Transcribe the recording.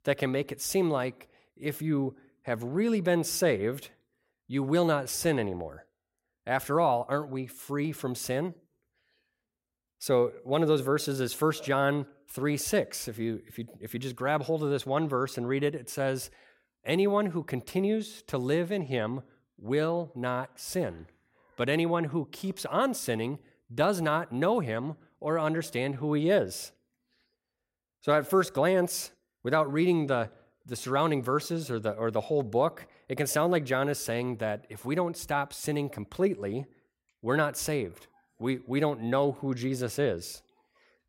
that can make it seem like if you have really been saved, you will not sin anymore. After all, aren't we free from sin? So one of those verses is 1 John three: six. If you if you if you just grab hold of this one verse and read it, it says Anyone who continues to live in him will not sin. But anyone who keeps on sinning does not know him or understand who he is. So at first glance, without reading the, the surrounding verses or the or the whole book, it can sound like John is saying that if we don't stop sinning completely, we're not saved. We we don't know who Jesus is.